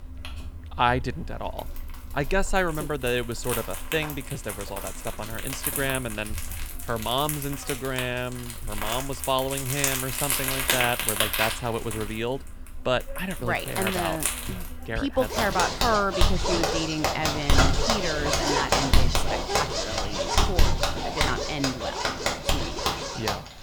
I didn't at all. I guess I remember so, that it was sort of a thing because there was all that stuff on her Instagram. and then her mom's Instagram. her mom was following him or something like that where, like that's how it was revealed. But I don't really right. care and the about uh, People Hedlund. care about her because she was dating Evan Peters and that ended spectacularly poorly. That did not end well, seemingly. Yeah.